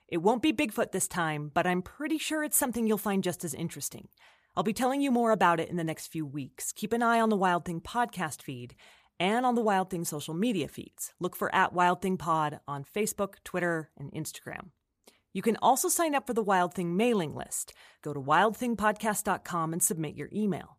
it won't be bigfoot this time but i'm pretty sure it's something you'll find just as interesting i'll be telling you more about it in the next few weeks keep an eye on the wild thing podcast feed and on the wild thing social media feeds look for at wild thing pod on facebook twitter and instagram you can also sign up for the wild thing mailing list go to wildthingpodcast.com and submit your email